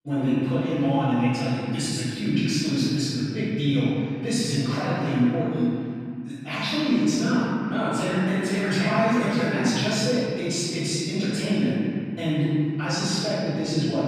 when mm. they put him on and they tell you this is a huge exclusive this is a big deal this is incredibly important actually it's not no it's inter- and, and, it's entertainment, and, by, it's entertainment. And, and that's just it it's it's entertainment and I suspect that this is what